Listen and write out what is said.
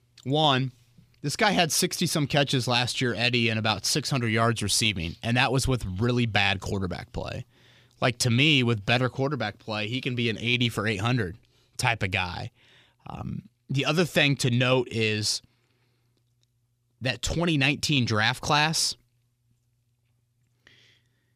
One, this guy had sixty some catches last year, Eddie, and about six hundred yards receiving, and that was with really bad quarterback play. Like to me, with better quarterback play, he can be an eighty for eight hundred type of guy um, the other thing to note is that 2019 draft class